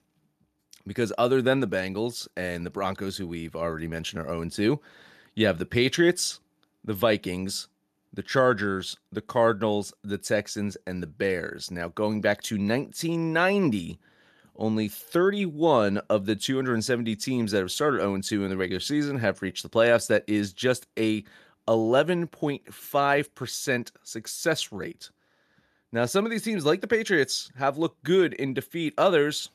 Because other than the Bengals and the Broncos, who we've already mentioned are 0 and 2, you have the Patriots, the Vikings, the Chargers, the Cardinals, the Texans, and the Bears. Now, going back to 1990. Only 31 of the 270 teams that have started 0 and 2 in the regular season have reached the playoffs. That is just a 11.5 percent success rate. Now, some of these teams, like the Patriots, have looked good in defeat. Others,